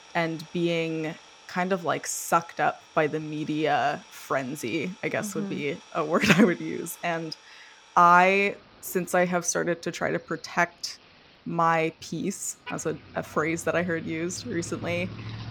and being kind of like sucked up by the media frenzy, I guess mm-hmm. would be a word I would use. And I since I have started to try to protect my peace, as a, a phrase that I heard used recently,